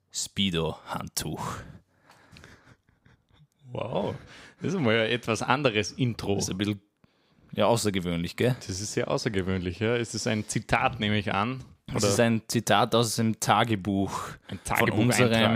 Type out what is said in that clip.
Speedo-Handtuch. Wow, das ist mal ja ein etwas anderes Intro. Das ist ein bisschen ja, außergewöhnlich, gell? Das ist sehr außergewöhnlich, ja. Es ist das ein Zitat, nehme ich an. Oder? Das ist ein Zitat aus dem Tagebuch, ein Tagebuch von unserem